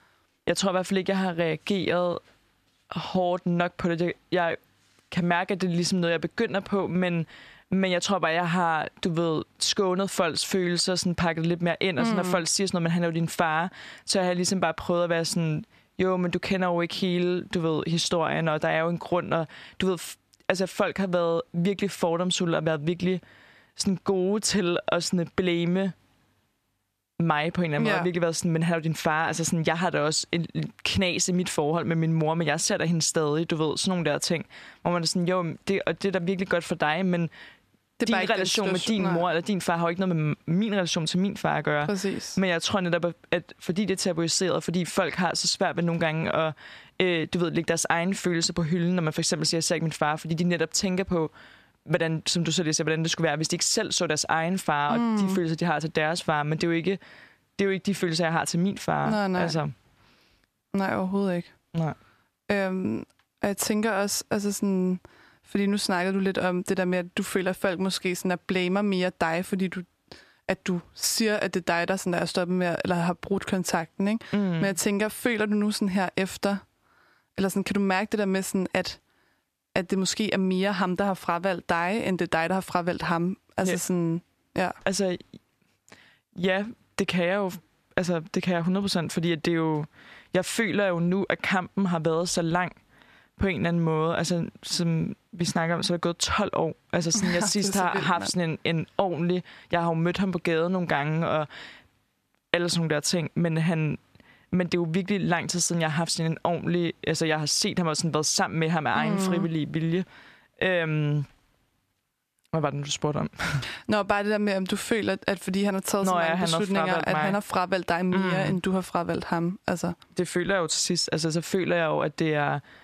Jeg tror i hvert fald ikke, at jeg har reageret hårdt nok på det. Jeg, jeg, kan mærke, at det er ligesom noget, jeg begynder på, men, men jeg tror bare, at jeg har du ved, skånet folks følelser og pakket lidt mere ind. Mm. Og når folk siger sådan noget, Man, han er jo din far, så jeg har jeg ligesom bare prøvet at være sådan jo, men du kender jo ikke hele, du ved, historien, og der er jo en grund, og du ved, Altså folk har været virkelig fordomsfulde og været virkelig sådan gode til at sådan, blæme mig på en eller anden yeah. måde. Virkelig været sådan men her er din far, altså sådan jeg har da også en knase i mit forhold med min mor, men jeg sætter hende stadig, du ved, sådan nogle der ting. Hvor man er sådan jo det og det der virkelig godt for dig, men det er din bare relation den styrke, med din mor eller din far har jo ikke noget med min relation til min far at gøre. Præcis. Men jeg tror netop at fordi det er tabuiseret, og fordi folk har så svært ved nogle gange at Øh, du ved, lægge deres egen følelse på hylden, når man for eksempel siger, at jeg ser ikke min far, fordi de netop tænker på, hvordan, som du så lige sagde, hvordan det skulle være, hvis de ikke selv så deres egen far, mm. og de følelser, de har til deres far, men det er jo ikke, det er jo ikke de følelser, jeg har til min far. Nej, nej. Altså. nej overhovedet ikke. Nej. Øhm, og jeg tænker også, altså sådan, fordi nu snakker du lidt om det der med, at du føler, at folk måske sådan at blamer mere dig, fordi du at du siger, at det er dig, der, sådan der er stoppet med, eller har brudt kontakten. Mm. Men jeg tænker, føler du nu sådan her efter, eller sådan, kan du mærke det der med, sådan, at, at det måske er mere ham, der har fravalgt dig, end det er dig, der har fravælt ham? Altså, ja. Sådan, ja. altså ja, det kan jeg jo altså, det kan jeg 100%, fordi det er jo, jeg føler jo nu, at kampen har været så lang på en eller anden måde. Altså, som vi snakker om, så er det gået 12 år. Altså, sådan, jeg ja, sidst har så vildt, haft sådan en, en ordentlig... Jeg har jo mødt ham på gaden nogle gange, og alle sådan nogle der ting, men han, men det er jo virkelig lang tid siden, jeg har haft sådan en ordentlig... Altså, jeg har set ham sådan været sammen med ham med egen mm. frivillig vilje. Øhm Hvad var det, du spurgte om? Nå, bare det der med, at du føler, at fordi han har taget Nå, så mange beslutninger, at mig. han har fravalgt dig mere, mm. end du har fravalgt ham. altså Det føler jeg jo til sidst. Altså, så føler jeg jo, at det er